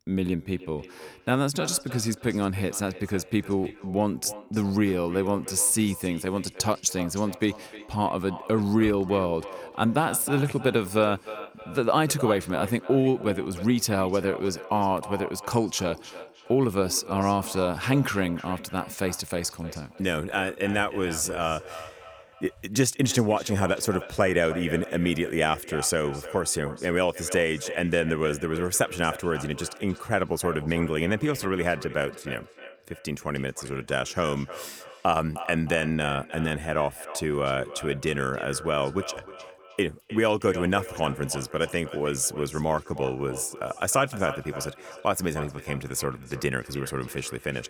million people. now that's not just because he's putting on hits. that's because people want the real. they want to see things. they want to touch things. they want to be part of a, a real world. and that's a little bit of a. Uh, that i took away from it i think all whether it was retail whether it was art whether it was culture all of us are after hankering after that face to face contact no uh, and that was uh, it, just interesting watching how that sort of played out even immediately after so of course you know we all at the stage and then there was there was a reception afterwards you know just incredible sort of mingling and then people sort of really had to about you know 15 20 minutes to sort of dash home um, and then uh, and then head off to uh, to a dinner as well which you know, we all go to enough conferences but i think what was remarkable was uh, aside from the fact that people said well it's amazing how people came to the sort of the dinner because we were sort of officially